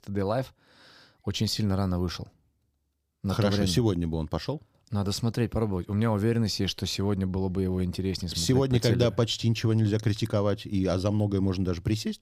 uh, life очень сильно рано вышел. На Хорошо, время. сегодня бы он пошел. Надо смотреть, пробовать. У меня уверенность есть, что сегодня было бы его интереснее смотреть. Сегодня, по когда теле. почти ничего нельзя критиковать, и, а за многое можно даже